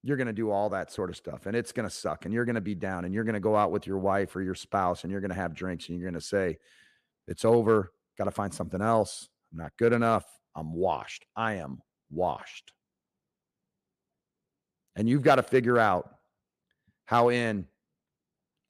You're going to do all that sort of stuff and it's going to suck and you're going to be down and you're going to go out with your wife or your spouse and you're going to have drinks and you're going to say, It's over. Got to find something else. I'm not good enough. I'm washed. I am washed. And you've got to figure out how, in